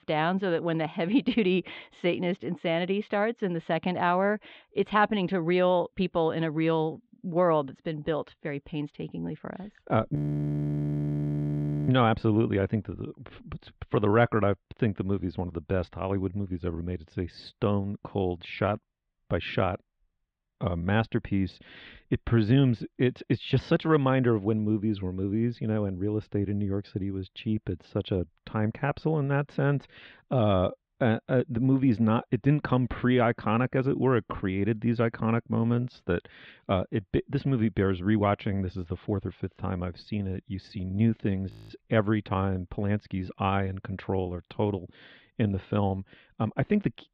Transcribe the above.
down so that when the heavy duty satanist insanity starts in the second hour it's happening to real people in a real World that's been built very painstakingly for us. Uh, no, absolutely. I think that the, for the record, I think the movie is one of the best Hollywood movies ever made. It's a stone cold shot by shot uh, masterpiece. It presumes it's it's just such a reminder of when movies were movies, you know, and real estate in New York City was cheap. It's such a time capsule in that sense. Uh, uh, uh the movie's not it didn't come pre-iconic as it were it created these iconic moments that uh it this movie bears rewatching this is the fourth or fifth time i've seen it you see new things every time polanski's eye and control are total in the film um, i think the